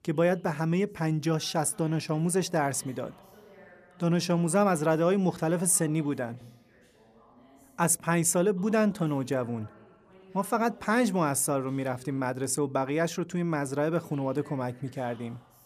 که باید به همه 50 60 دانش آموزش درس میداد. دانش هم از رده های مختلف سنی بودن. از پنج ساله بودن تا نوجوان. ما فقط پنج ماه از سال رو میرفتیم مدرسه و بقیهش رو توی مزرعه به خانواده کمک میکردیم.